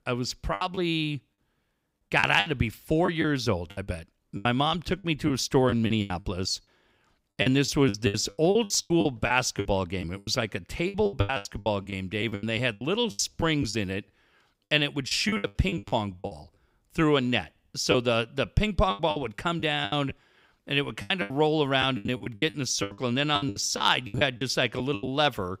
I was probably, God, I had to be four years old. I bet my mom took me to a store in Minneapolis, and this was this old school basketball game. It was like a table basketball game, Dave, and they had little springs in it, and it would shoot a ping pong ball through a net so the, the ping pong ball would come down and it would kind of roll around and it would get in a circle and then on the side you had just like a little lever